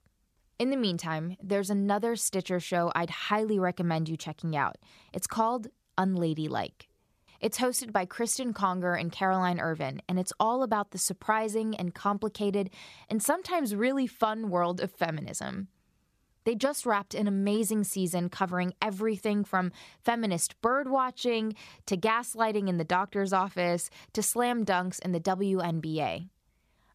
In the meantime, there's another Stitcher show I'd highly recommend you checking out. It's called Unladylike. It's hosted by Kristen Conger and Caroline Irvin, and it's all about the surprising and complicated and sometimes really fun world of feminism. They just wrapped an amazing season covering everything from feminist birdwatching to gaslighting in the doctor's office to slam dunks in the WNBA.